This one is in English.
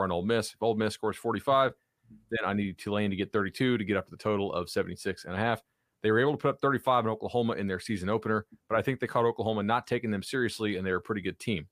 on Old Miss. If Old Miss scores 45, then I need Tulane to get 32 to get up to the total of 76 and a half. They were able to put up 35 in Oklahoma in their season opener, but I think they caught Oklahoma not taking them seriously, and they're a pretty good team.